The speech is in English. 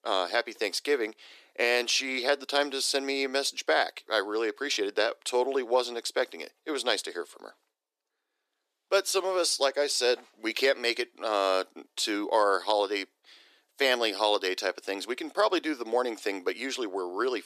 happy Thanksgiving, and she had the time to send me a message back. I really appreciated that. Totally wasn't expecting it. It was nice to hear from her. But some of us, like I said, we can't make it uh, to our holiday. Family holiday type of things. We can probably do the morning thing, but usually we're really